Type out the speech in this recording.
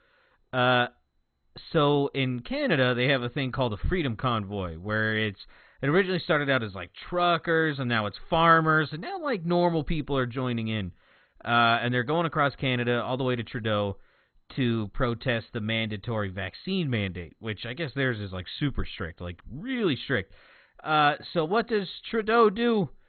so in canada they have a thing called the freedom convoy where it's it originally started out as like truckers and now it's farmers and now like normal people are joining in uh, and they're going across canada all the way to trudeau to protest the mandatory vaccine mandate which i guess theirs is like super strict like really strict uh, so what does trudeau do